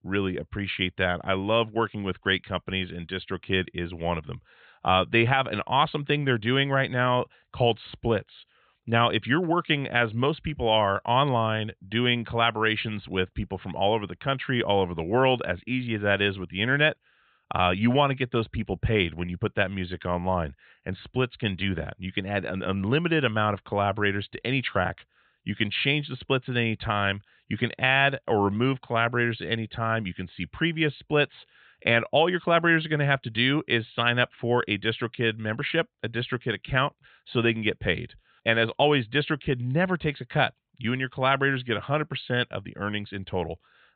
really appreciate that. I love working with great companies, and DistroKid is one of them. Uh, they have an awesome thing they're doing right now called Splits. Now, if you're working as most people are online, doing collaborations with people from all over the country, all over the world, as easy as that is with the internet, uh, you want to get those people paid when you put that music online. And splits can do that. You can add an unlimited amount of collaborators to any track. You can change the splits at any time. You can add or remove collaborators at any time. You can see previous splits. And all your collaborators are going to have to do is sign up for a DistroKid membership, a DistroKid account, so they can get paid. And as always, DistroKid never takes a cut. You and your collaborators get 100% of the earnings in total.